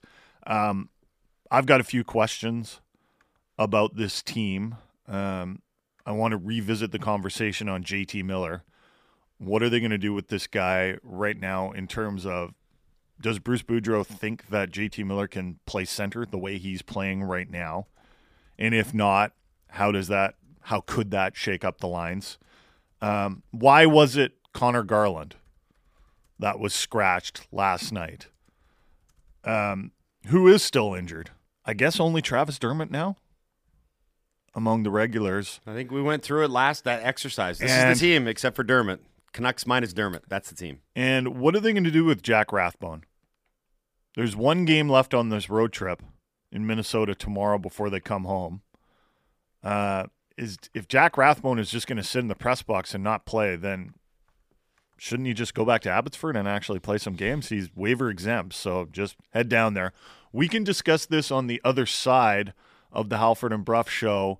Um, I've got a few questions. About this team um, I want to revisit the conversation On JT Miller What are they going to do with this guy Right now in terms of Does Bruce Boudreaux think that JT Miller Can play center the way he's playing Right now And if not how does that How could that shake up the lines um, Why was it Connor Garland That was scratched Last night um, Who is still injured I guess only Travis Dermott now among the regulars, I think we went through it last. That exercise. This and is the team, except for Dermot. Canucks minus Dermot. That's the team. And what are they going to do with Jack Rathbone? There's one game left on this road trip in Minnesota tomorrow before they come home. Uh, is if Jack Rathbone is just going to sit in the press box and not play, then shouldn't he just go back to Abbotsford and actually play some games? He's waiver exempt, so just head down there. We can discuss this on the other side of the Halford and Bruff show.